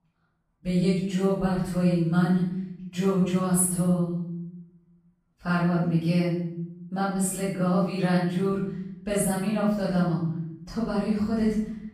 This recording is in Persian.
به یک جو بر تو ای من جو جو از تو فرهاد میگه من مثل گاوی رنجور به زمین افتادم و تو برای خودت